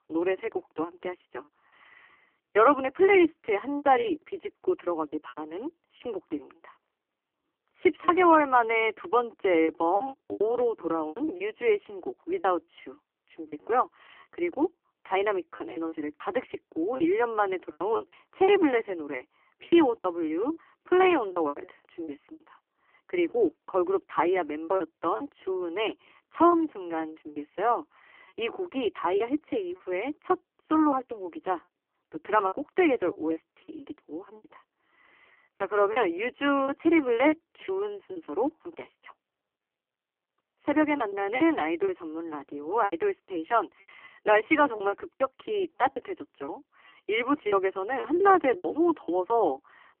노래 세 곡도 함께 하시죠. 여러분의 플레이리스트에 한 자리 비집고 들어가길 바라는 신곡들입니다. 14개월 만에 두 번째 앨범, O로 돌아온 유주의 신곡, Without You 준비했고요. 그리고 다이나믹한 에너지를 가득 싣고 1년 만에 돌아온 체리블렛의 노래, P.O.W. Play on the World 준비했습니다. 그리고 걸그룹 다이아 멤버였던 주은의 처음 순간 준비했어요. 이 곡이 다이아 해체 이후에 첫 솔로 활동곡이자 또 드라마 꼭대계절 OST이기도 합니다. 자, 그러면 유주, 체리블렛, 주은 순서로 함께 하시죠. 새벽에 만나는 아이돌 전문 라디오, 아이돌 스테이션. 날씨가 정말 급격히 따뜻해졌죠. 일부 지역에서는 한낮에 너무 더워서